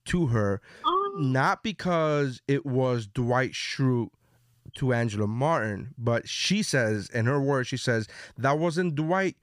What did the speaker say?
to her um. not because it was Dwight Shrew. To Angela Martin, but she says, in her words, she says, that wasn't Dwight